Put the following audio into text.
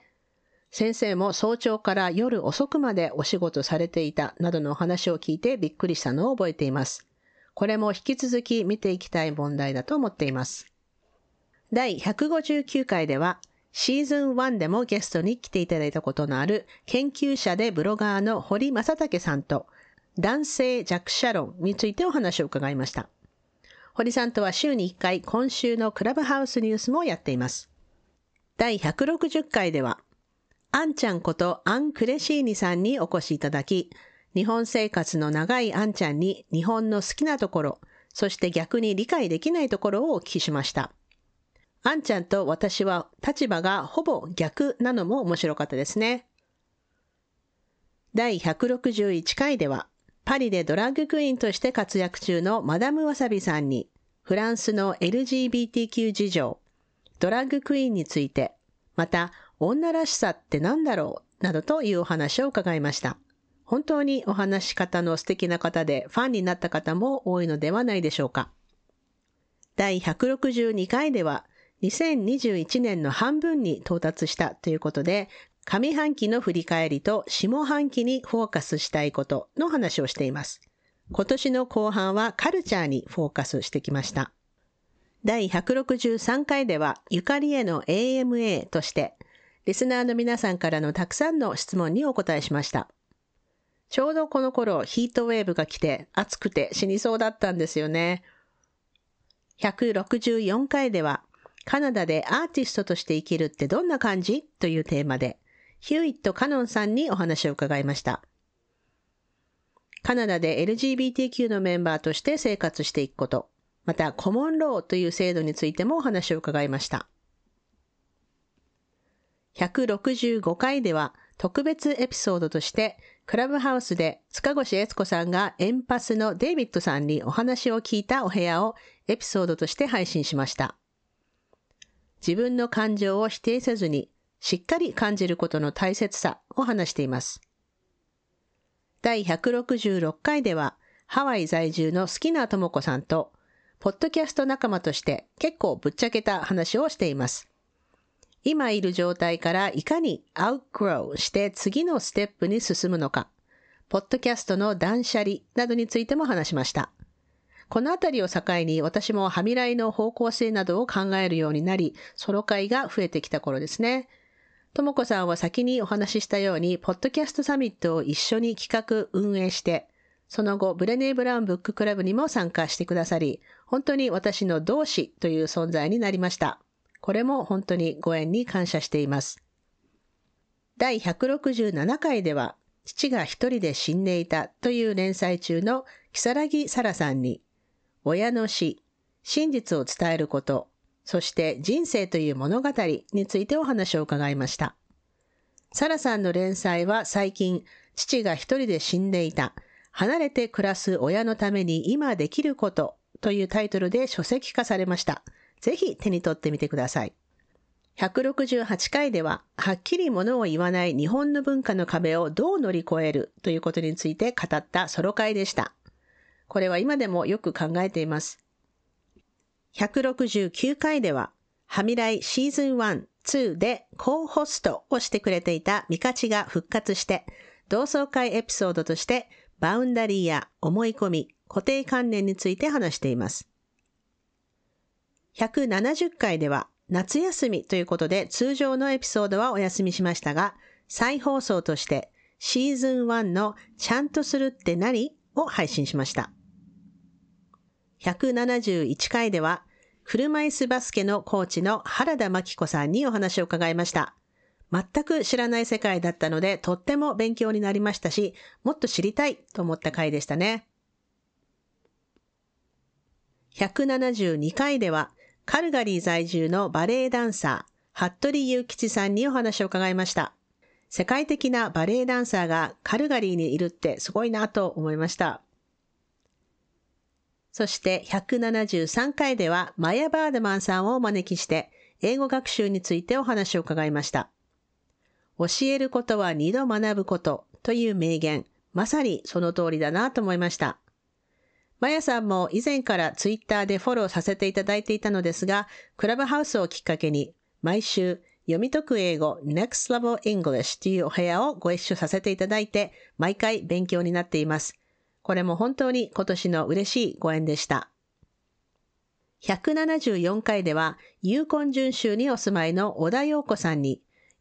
。先生も早朝から夜遅くまでお仕事されていたなどのお話を聞いてびっくりしたのを覚えています。これも引き続き見ていきたい問題だと思っています。第159回では、シーズン1でもゲストに来ていただいたことのある研究者でブロガーの堀正岳さんと、男性弱者論についてお話を伺いました。堀さんとは週に1回今週のクラブハウスニュースもやっています。第160回では、あんちゃんことアン・クレシーニさんにお越しいただき、日本生活の長いあんちゃんに日本の好きなところ、そして逆に理解できないところをお聞きしました。あんちゃんと私は立場がほぼ逆なのも面白かったですね。第161回では、パリでドラッグクイーンとして活躍中のマダムワサビさんに、フランスの LGBTQ 事情、ドラッグクイーンについて、また、女らしさって何だろう、などというお話を伺いました。本当にお話し方の素敵な方でファンになった方も多いのではないでしょうか。第162回では、2021年の半分に到達したということで、上半期の振り返りと下半期にフォーカスしたいことの話をしています。今年の後半はカルチャーにフォーカスしてきました。第163回ではゆかりへの AMA としてリスナーの皆さんからのたくさんの質問にお答えしました。ちょうどこの頃ヒートウェーブが来て暑くて死にそうだったんですよね。164回ではカナダでアーティストとして生きるってどんな感じというテーマでヒューイット・カノンさんにお話を伺いました。カナダで LGBTQ のメンバーとして生活していくこと、またコモンローという制度についてもお話を伺いました。165回では特別エピソードとして、クラブハウスで塚越悦子さんがエンパスのデイビッドさんにお話を聞いたお部屋をエピソードとして配信しました。自分の感情を否定せずに、しっかり感じることの大切さを話しています。第166回ではハワイ在住の好きな智子さんとポッドキャスト仲間として結構ぶっちゃけた話をしています。今いる状態からいかにアウトクローして次のステップに進むのか、ポッドキャストの断捨離などについても話しました。このあたりを境に私もはみらいの方向性などを考えるようになりソロ会が増えてきた頃ですね。ともこさんは先にお話ししたように、ポッドキャストサミットを一緒に企画運営して、その後、ブレネーブラウンブッククラブにも参加してくださり、本当に私の同志という存在になりました。これも本当にご縁に感謝しています。第167回では、父が一人で死んでいたという連載中の木更木らさんに、親の死、真実を伝えること、そして人生という物語についてお話を伺いました。サラさんの連載は最近父が一人で死んでいた離れて暮らす親のために今できることというタイトルで書籍化されました。ぜひ手に取ってみてください。168回でははっきり物を言わない日本の文化の壁をどう乗り越えるということについて語ったソロ会でした。これは今でもよく考えています。169回では、ハミライシーズン1、2でコーホストをしてくれていたミカチが復活して、同窓会エピソードとして、バウンダリーや思い込み、固定関連について話しています。170回では、夏休みということで通常のエピソードはお休みしましたが、再放送として、シーズン1のちゃんとするって何を配信しました。171回では、車椅子バスケのコーチの原田真貴子さんにお話を伺いました。全く知らない世界だったので、とっても勉強になりましたし、もっと知りたいと思った回でしたね。172回では、カルガリー在住のバレエダンサー、ハットリ・ユ吉さんにお話を伺いました。世界的なバレエダンサーがカルガリーにいるってすごいなと思いました。そしししててて回ではママヤ・バーデマンさんををお招きして英語学習についてお話を伺い話伺ました教えることは二度学ぶことという名言まさにその通りだなと思いましたまやさんも以前からツイッターでフォローさせていただいていたのですがクラブハウスをきっかけに毎週読み解く英語 NEXT l e v e l e n g l i s h というお部屋をご一緒させていただいて毎回勉強になっていますこれも本当に今年の嬉しいご縁でした。174回では、有婚順州にお住まいの小田洋子さんに